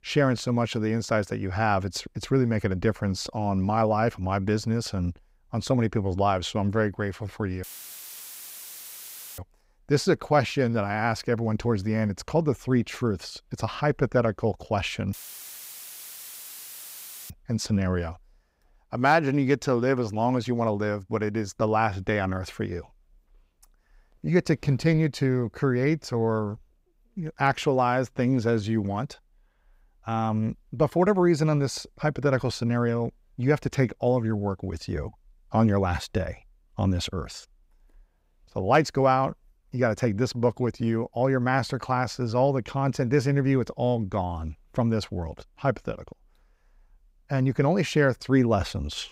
sharing so much of the insights that you have it's, it's really making a difference on my life, my business and on so many people's lives so I'm very grateful for you. This is a question that I ask everyone towards the end. It's called the three Truths. It's a hypothetical question and scenario. Imagine you get to live as long as you want to live but it is the last day on earth for you. You get to continue to create or actualize things as you want. Um, but for whatever reason on this hypothetical scenario, you have to take all of your work with you on your last day on this earth, so the lights go out, you got to take this book with you, all your master classes, all the content, this interview it's all gone from this world, hypothetical, and you can only share three lessons